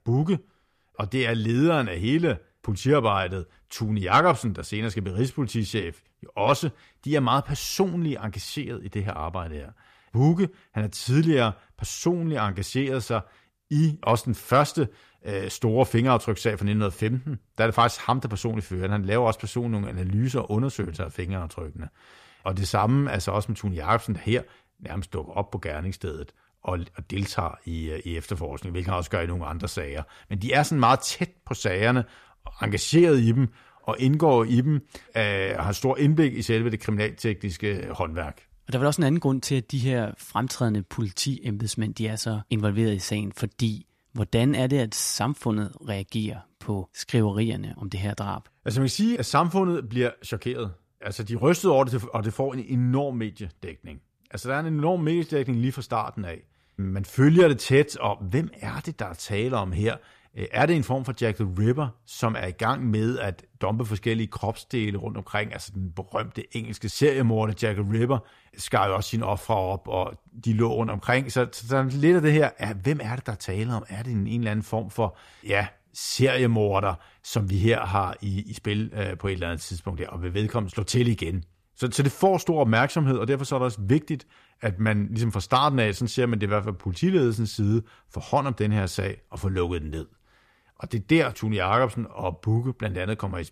Bukke, og det er lederen af hele politiarbejdet, Tune Jacobsen, der senere skal blive rigspolitichef, jo også, de er meget personligt engageret i det her arbejde her. Bukke, han er tidligere personligt engageret sig i også den første øh, store fingeraftrykssag fra 1915. Der er det faktisk ham, der personligt fører, han laver også personlige analyser og undersøgelser af fingeraftrykkene. Og det samme altså også med Tune Jacobsen, der her nærmest dukker op på gerningsstedet og, og deltager i, i efterforskning, hvilket han også gør i nogle andre sager. Men de er sådan meget tæt på sagerne, og engageret i dem og indgår i dem og har stor indblik i selve det kriminaltekniske håndværk. Og der er vel også en anden grund til, at de her fremtrædende politiembedsmænd de er så involveret i sagen, fordi hvordan er det, at samfundet reagerer på skriverierne om det her drab? Altså man kan sige, at samfundet bliver chokeret. Altså de rystede over det, og det får en enorm mediedækning. Altså der er en enorm mediedækning lige fra starten af. Man følger det tæt, og hvem er det, der taler om her? Er det en form for Jack the Ripper, som er i gang med at dumpe forskellige kropsdele rundt omkring? Altså den berømte engelske seriemorder, Jack the Ripper, skar jo også sine ofre op, og de lå rundt omkring. Så, så der er lidt af det her hvem er det, der taler om? Er det en eller anden form for ja, seriemorder, som vi her har i, i spil på et eller andet tidspunkt, der, og vil vedkommende slå til igen? Så, til det får stor opmærksomhed, og derfor så er det også vigtigt, at man ligesom fra starten af, sådan ser man det i hvert fald politiledelsens side, får hånd om den her sag og får lukket den ned. Og det er der, Tony Jacobsen og Bukke blandt andet kommer i